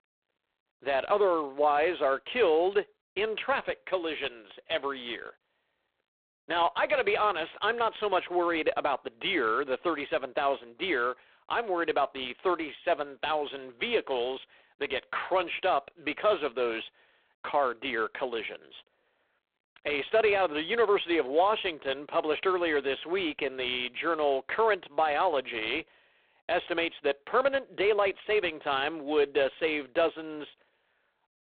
That otherwise are killed in traffic collisions every year. Now, I gotta be honest, I'm not so much worried about the deer, the 37,000 deer, I'm worried about the 37,000 vehicles that get crunched up because of those car deer collisions. A study out of the University of Washington published earlier this week in the journal Current Biology estimates that permanent daylight saving time would uh, save dozens.